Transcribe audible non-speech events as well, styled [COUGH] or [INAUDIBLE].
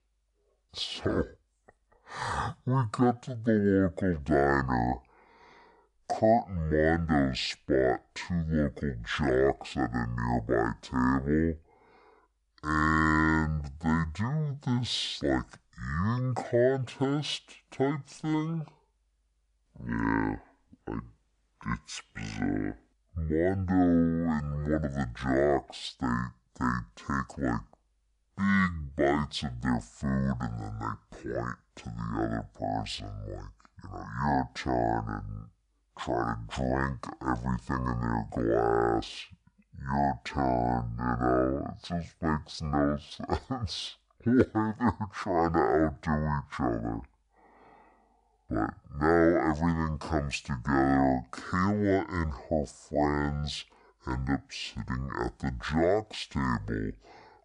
So, [LAUGHS] we cut to the local diner. Kurt and Mondo spot two local jocks at a nearby table, and they do this, like, eating contest type thing. Yeah, I, it's bizarre. Mondo and one of the jocks, they, they take, like, big bites of their food, and then they point to the other person, like, you know, your turn, and try to drink everything in their glass. Your turn, you know? It just makes no sense why they're trying to outdo each other. But now everything comes together. Kayla and her friends end up sitting at the jock's table